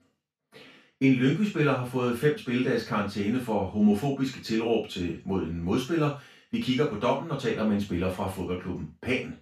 En lyngby har fået fem spilledags karantæne for homofobiske tilråb til mod en modspiller. Vi kigger på dommen og taler med en spiller fra fodboldklubben PAN.